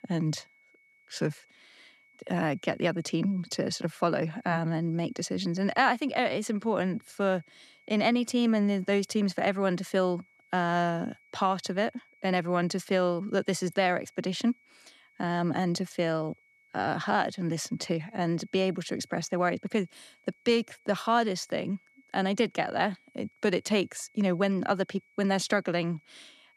and? sort of uh, get the other team to sort of follow um, and make decisions and i think it's important for in any team and in those teams for everyone to feel uh, part of it and everyone to feel that this is their expedition um, and to feel uh, heard and listened to and be able to express their worries because the big the hardest thing and i did get there it, but it takes you know when other people when they're struggling